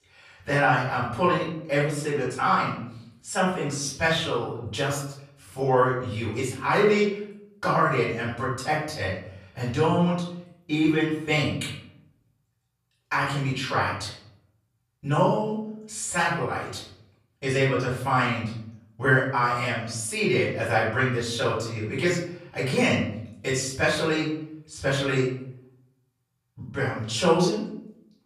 that I am pulling every single time. Something special just for you. It's highly guarded and protected. And don't even think I can be tracked. No satellite is able to find where I am seated as I bring this show to you. Because again, it's specially, specially um, chosen,